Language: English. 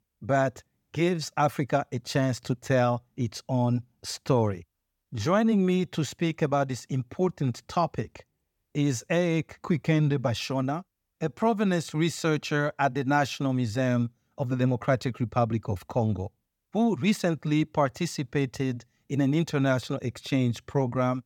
but gives Africa a chance to tell its own story. Joining me to speak about this important topic is Eik Kwikende Bashona, a provenance researcher at the National Museum of the Democratic Republic of Congo, who recently participated. In an international exchange program